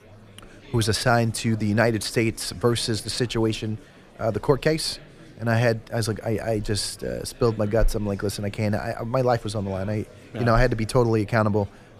who was assigned to the united states versus the situation uh, the court case and I had, I was like, I, I just uh, spilled my guts. I'm like, listen, I can't, I, my life was on the line. I, yeah. you know, I had to be totally accountable.